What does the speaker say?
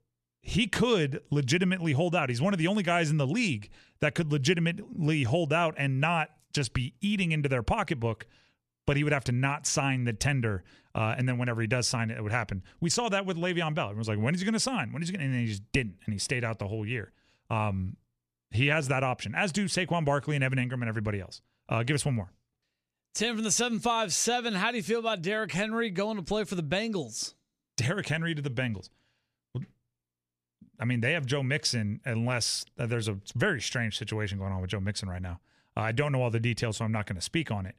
He could legitimately hold out. He's one of the only guys in the league that could legitimately hold out and not just be eating into their pocketbook, but he would have to not sign the tender. Uh, and then whenever he does sign it, it would happen. We saw that with Le'Veon Bell. It was like, when is he going to sign? going?" And then he just didn't. And he stayed out the whole year. Um, he has that option, as do Saquon Barkley and Evan Ingram and everybody else. Uh, give us one more. Tim from the 757. How do you feel about Derrick Henry going to play for the Bengals? Derrick Henry to the Bengals. I mean, they have Joe Mixon. Unless uh, there's a very strange situation going on with Joe Mixon right now, uh, I don't know all the details, so I'm not going to speak on it.